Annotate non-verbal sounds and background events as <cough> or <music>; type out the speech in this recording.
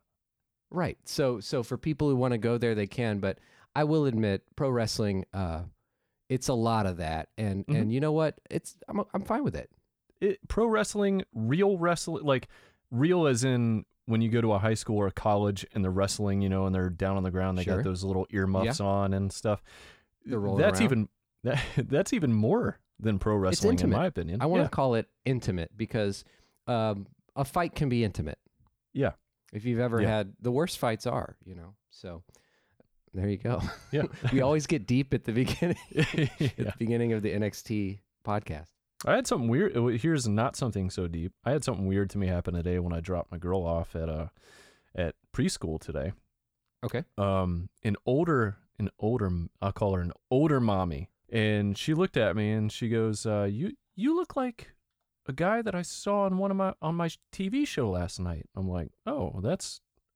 Right. So, so for people who want to go there, they can. But I will admit, pro wrestling, uh, it's a lot of that, and mm-hmm. and you know what? It's I'm, I'm fine with it. it. Pro wrestling, real wrestling, like real as in when you go to a high school or a college and they're wrestling, you know, and they're down on the ground. They sure. got those little earmuffs yeah. on and stuff. They're rolling that's around. even that, that's even more than pro wrestling, in my opinion. I want to yeah. call it intimate because um, a fight can be intimate. Yeah, if you've ever yeah. had the worst fights are you know so. There you go. Yeah, <laughs> we always get deep at the beginning. <laughs> at yeah. The beginning of the NXT podcast. I had something weird. Here's not something so deep. I had something weird to me happen today when I dropped my girl off at a at preschool today. Okay. Um, an older an older I call her an older mommy, and she looked at me and she goes, uh, "You you look like a guy that I saw on one of my on my TV show last night." I'm like, "Oh, that's